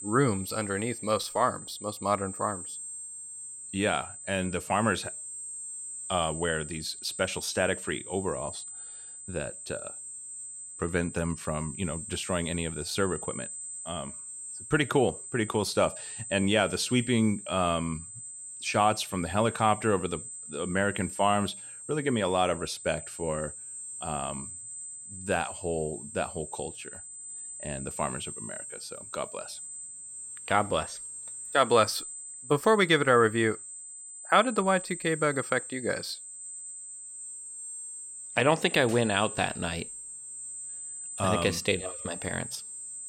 rooms underneath most farms, most modern farms. Yeah, and the farmers uh, wear these special static-free overalls that uh, prevent them from, you know, destroying any of the server equipment. Um, it's pretty cool, pretty cool stuff. And yeah, the sweeping um, shots from the helicopter over the, the American farms really give me a lot of respect for um, that, whole, that whole culture and the farmers of America. So God bless. God bless. God bless. Before we give it our review, how did the Y2K bug affect you guys? I don't think I went out that night, I um, think I stayed out with my parents.